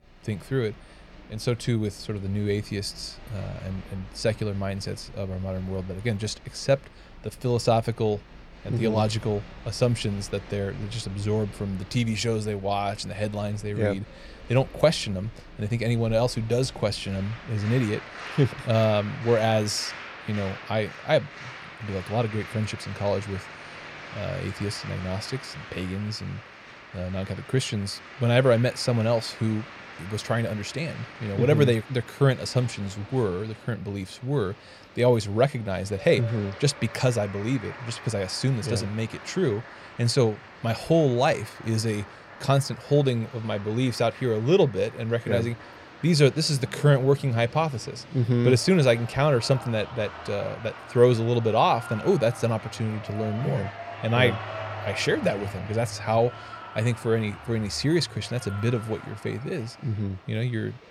think through it. And so too with sort of the new atheists uh, and, and secular mindsets of our modern world. That again, just accept the philosophical and mm-hmm. theological assumptions that they're they just absorb from the TV shows they watch and the headlines they yep. read. They don't question them, and I think anyone else who does question them is an idiot. um, whereas, you know, I I have developed a lot of great friendships in college with uh, atheists and agnostics and pagans and uh, non-Catholic Christians. Whenever I met someone else who was trying to understand, you know, whatever mm-hmm. they, their current assumptions were, their current beliefs were. They always recognize that, hey, mm-hmm. just because I believe it, or just because I assume this, yeah. doesn't make it true. And so my whole life is a constant holding of my beliefs out here a little bit and recognizing yeah. these are this is the current working hypothesis. Mm-hmm. But as soon as I encounter something that that uh, that throws a little bit off, then oh, that's an opportunity to learn more. Yeah. And yeah. I I shared that with him because that's how. I think for any for any serious Christian, that's a bit of what your faith is. Mm-hmm. You know, you're